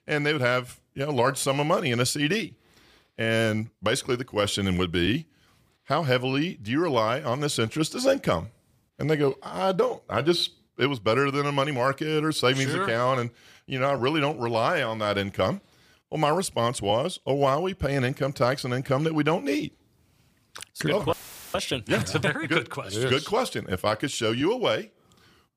and they would have you know a large sum of money in a cd and basically the question would be how heavily do you rely on this interest as income and they go i don't i just it was better than a money market or savings sure. account and you know, I really don't rely on that income. Well, my response was, Oh, why are we paying income tax on income that we don't need? It's a, good, oh, question. Right? Yeah, That's right. a good, good question. It's a very good question. good question. If I could show you a way